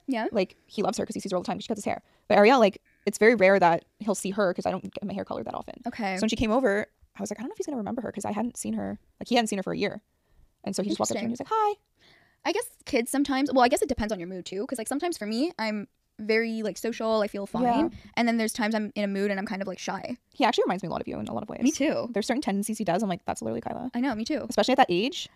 Yeah. Like, he loves her because he sees her all the time because she cuts his hair. But Ariel, like, it's very rare that he'll see her because I don't get my hair colored that often. Okay. So when she came over, I was like, I don't know if he's gonna remember her because I hadn't seen her like he hadn't seen her for a year. And so he just walked up to her and he was like, "Hi." I guess kids sometimes, well, I guess it depends on your mood too cuz like sometimes for me, I'm very like social, I feel fine. Yeah. And then there's times I'm in a mood and I'm kind of like shy. He actually reminds me a lot of you in a lot of ways. Me too. There's certain tendencies he does. I'm like, that's literally Kyla. I know. Me too. Especially at that age.